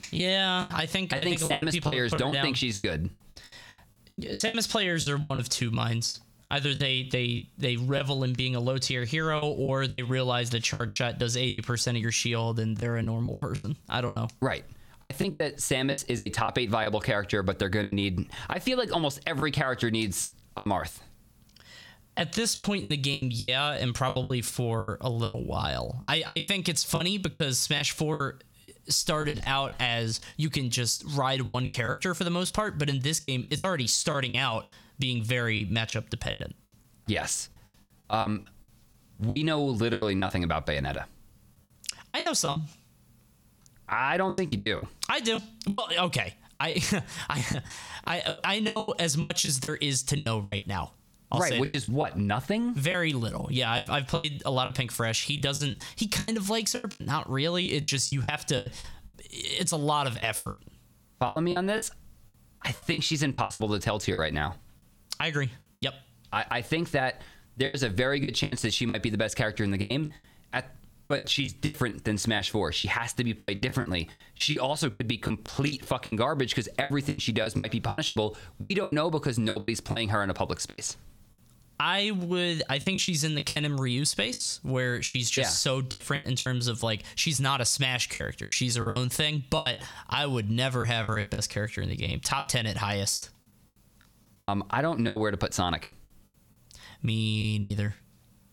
yeah, I think I, I think, think Samus a lot of players don't think she's good. Samus players are one of two minds either they they they revel in being a low tier hero or they realize that charge shot does eighty percent of your shield and they're a normal person. I don't know. right. I think that Samus is a top eight viable character, but they're gonna need I feel like almost every character needs a marth at this point in the game yeah and probably for a little while I, I think it's funny because smash 4 started out as you can just ride one character for the most part but in this game it's already starting out being very matchup dependent yes um, we know literally nothing about bayonetta i know some i don't think you do i do well okay i I, I i know as much as there is to know right now I'll right which that. is what nothing very little yeah I've, I've played a lot of pink fresh he doesn't he kind of likes her but not really it's just you have to it's a lot of effort follow me on this i think she's impossible to tell to you right now i agree yep i, I think that there is a very good chance that she might be the best character in the game at, but she's different than smash 4 she has to be played differently she also could be complete fucking garbage because everything she does might be punishable we don't know because nobody's playing her in a public space i would i think she's in the ken and ryu space where she's just yeah. so different in terms of like she's not a smash character she's her own thing but i would never have her at best character in the game top 10 at highest um i don't know where to put sonic me neither